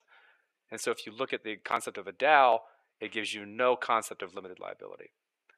And so, if you look at the concept of a DAO, it gives you no concept of limited liability